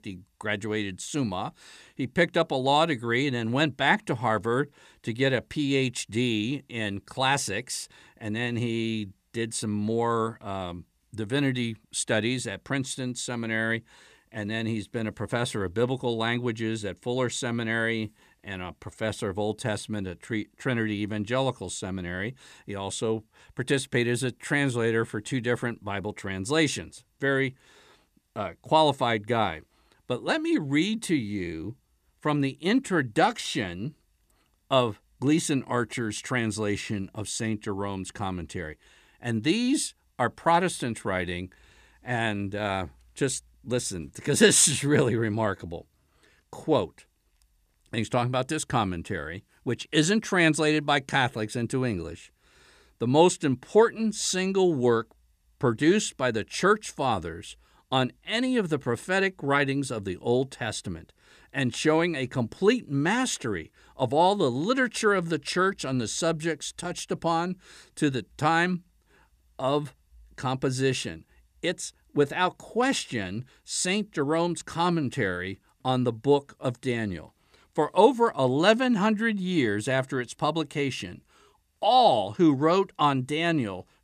he graduated summa. He picked up a law degree and then went back to Harvard to get a PhD in classics. And then he did some more um, divinity studies at Princeton Seminary. And then he's been a professor of biblical languages at Fuller Seminary. And a professor of Old Testament at Trinity Evangelical Seminary. He also participated as a translator for two different Bible translations. Very uh, qualified guy. But let me read to you from the introduction of Gleason Archer's translation of St. Jerome's commentary. And these are Protestant writing. And uh, just listen, because this is really remarkable. Quote, and he's talking about this commentary, which isn't translated by Catholics into English. The most important single work produced by the church fathers on any of the prophetic writings of the Old Testament, and showing a complete mastery of all the literature of the church on the subjects touched upon to the time of composition. It's without question St. Jerome's commentary on the book of Daniel. For over 1100 years after its publication, all who wrote on Daniel